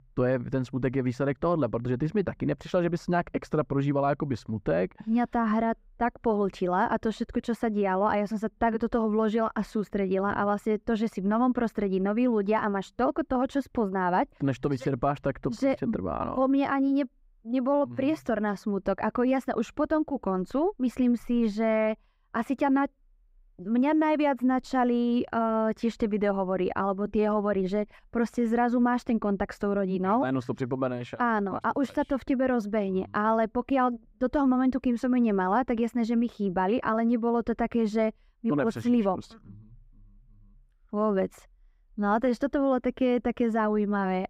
to je, ten smutek je výsledek tohohle, protože ty jsi mi taky nepřišla, že bys nějak extra prožívala jakoby smutek. Mě ta hra tak pohlčila a to všechno, co se dělalo, a já jsem se tak do toho vložila a soustředila a vlastně to, že si v novom prostředí noví lidi a máš tolko toho, co poznávat. Než to vyčerpáš, tak to prostě trvá. No. Po mě ani ne, Nebolo mm -hmm. prostor na smutok. Ako jasné, už potom ku koncu, myslím si, že asi tě na... Mňa najviac značali uh, videohovory, alebo tie hovory, že prostě zrazu máš ten kontakt s tou rodinou. Mm -hmm. Áno, a to připomeneš. A... a už sa to v tebe rozbehne. Mm -hmm. Ale pokiaľ do toho momentu, kým som mi nemala, tak jasné, že mi chýbali, ale nebolo to také, že bylo to bolo mm -hmm. Vôbec. No, takže toto bylo také, také zaujímavé.